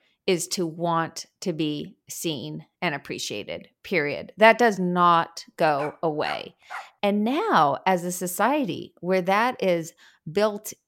is to want to be seen and appreciated. Period. That does not go away. And now, as a society where that is built